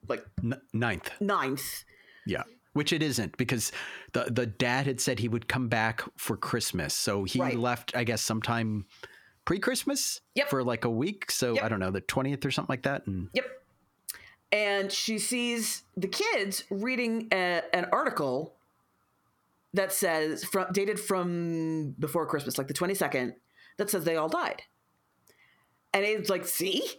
like ninth ninth yeah which it isn't because the the dad had said he would come back for christmas so he right. left i guess sometime pre-christmas yep. for like a week so yep. i don't know the 20th or something like that and yep and she sees the kids reading a, an article that says from dated from before christmas like the 22nd that says they all died and it's like see